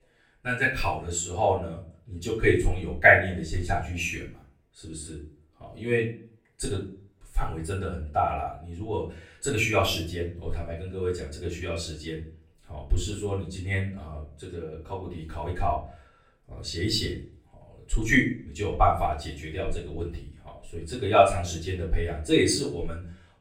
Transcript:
。那你在考的时候呢，你就可以从有概念的先下去选嘛，是不是？好，因为这个范围真的很大啦。你如果这个需要时间，我坦白跟各位讲，这个需要时间。好，不是说你今天啊，这个考古题考一考，写一写，好，出去你就有办法解决掉这个问题。好，所以这个要长时间的培养，这也是我们。